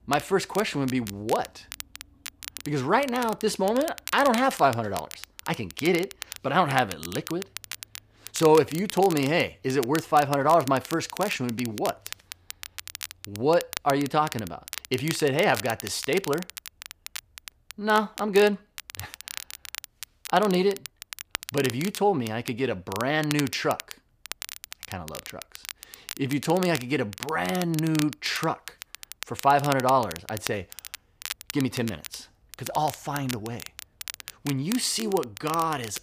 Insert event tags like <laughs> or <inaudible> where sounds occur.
My first question would be, what? Because right now at this moment, I don't have $500. I can get it, but I don't have it liquid. So if you told me, hey, is it worth $500? My first question would be, what? What are you talking about? If you said, Hey, I've got this stapler, no, nah, I'm good. <laughs> I don't need it. But if you told me I could get a brand new truck, I kind of love trucks. If you told me I could get a brand new truck for $500, I'd say, Give me 10 minutes because I'll find a way. When you see what God is